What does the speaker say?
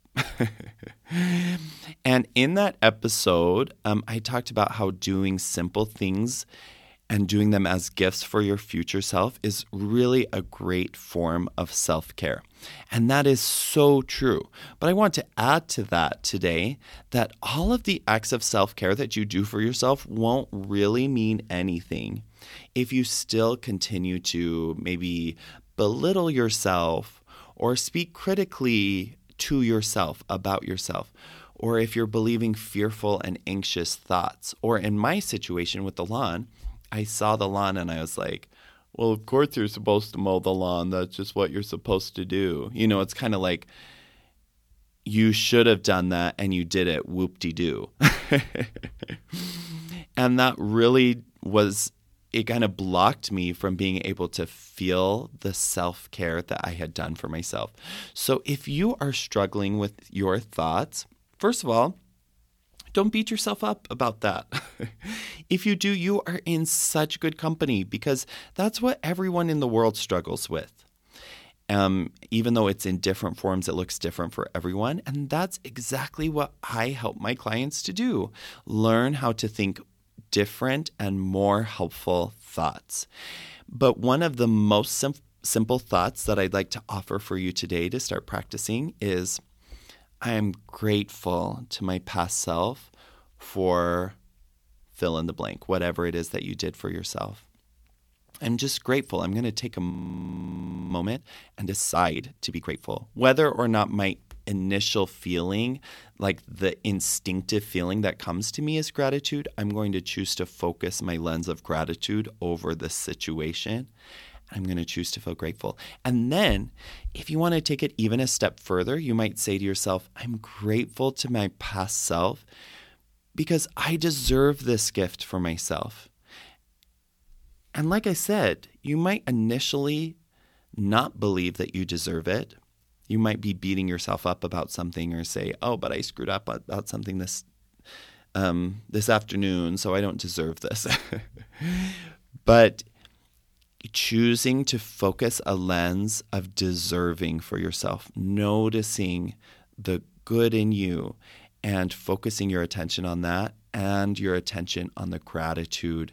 and in that episode, um, I talked about how doing simple things and doing them as gifts for your future self is really a great form of self care. And that is so true. But I want to add to that today that all of the acts of self care that you do for yourself won't really mean anything if you still continue to maybe belittle yourself or speak critically. To yourself, about yourself, or if you're believing fearful and anxious thoughts. Or in my situation with the lawn, I saw the lawn and I was like, well, of course you're supposed to mow the lawn. That's just what you're supposed to do. You know, it's kind of like, you should have done that and you did it. Whoop de doo. and that really was. It kind of blocked me from being able to feel the self care that I had done for myself. So, if you are struggling with your thoughts, first of all, don't beat yourself up about that. if you do, you are in such good company because that's what everyone in the world struggles with. Um, even though it's in different forms, it looks different for everyone, and that's exactly what I help my clients to do: learn how to think. Different and more helpful thoughts. But one of the most sim- simple thoughts that I'd like to offer for you today to start practicing is I am grateful to my past self for fill in the blank, whatever it is that you did for yourself. I'm just grateful. I'm going to take a moment and decide to be grateful, whether or not my Initial feeling, like the instinctive feeling that comes to me is gratitude. I'm going to choose to focus my lens of gratitude over the situation. I'm going to choose to feel grateful. And then, if you want to take it even a step further, you might say to yourself, I'm grateful to my past self because I deserve this gift for myself. And like I said, you might initially not believe that you deserve it. You might be beating yourself up about something, or say, "Oh, but I screwed up about something this um, this afternoon, so I don't deserve this." but choosing to focus a lens of deserving for yourself, noticing the good in you, and focusing your attention on that, and your attention on the gratitude